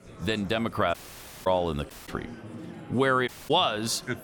than Democrats overall in the country, where it was